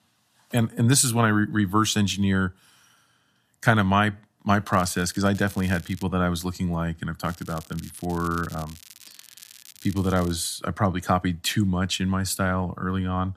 and and this is when I re- reverse engineer kind of my my process because I definitely had people that I was looking like, and I've talked about them before. Um, people that I was I probably copied too much in my style early on,